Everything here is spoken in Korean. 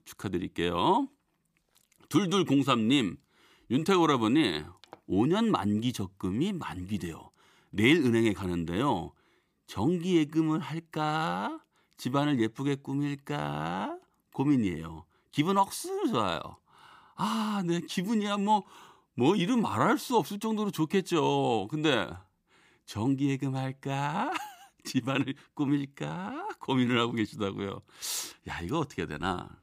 축하드릴게요. 둘둘공삼님윤태오라보니 5년 만기 적금이 만기되어 내일 은행에 가는데요. 정기예금을 할까? 집안을 예쁘게 꾸밀까? 고민이에요. 기분 억수로 좋아요. 아, 네. 기분이야. 뭐. 뭐, 이름 말할 수 없을 정도로 좋겠죠. 근데, 정기예금 할까? 집안을 꾸밀까? 고민을 하고 계시다고요 야, 이거 어떻게 되나.